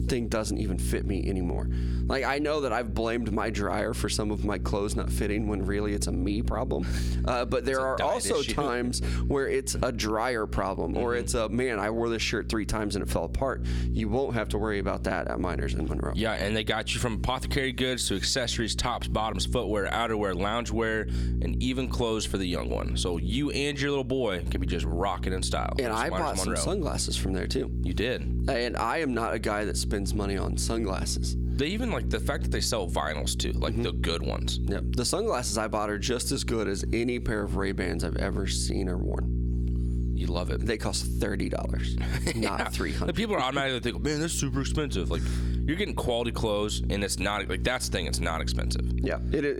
thing doesn't even fit me anymore like I know that I've blamed my dryer for some of my clothes not fitting, when really it's a me problem. Uh, but there are also times where it's a dryer problem, mm-hmm. or it's a man. I wore this shirt three times and it fell apart. You won't have to worry about that at Miners in Monroe. Yeah, and they got you from apothecary goods to accessories, tops, bottoms, footwear, outerwear, loungewear, and even clothes for the young one. So you and your little boy can be just rocking in style. And I Miners bought Monroe. some sunglasses from there too. You did. And I am not a guy that spends money on sunglasses they even like the fact that they sell vinyls too like mm-hmm. the good ones yep the sunglasses i bought are just as good as any pair of ray-bans i've ever seen or worn you love it they cost $30 not yeah. $300 the people are automatically thinking like, man this is super expensive like you're getting quality clothes and it's not like that's the thing it's not expensive yeah it,